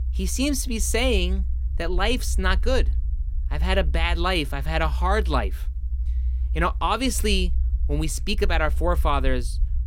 He seems to be saying that life's not good. I've had a bad life. I've had a hard life. You know, obviously, when we speak about our forefathers,